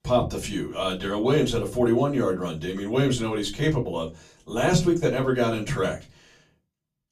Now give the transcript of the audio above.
popped a few. Uh, Darrell Williams had a 41 yard run. Damian Williams you know what he's capable of. Last week, that never got in track.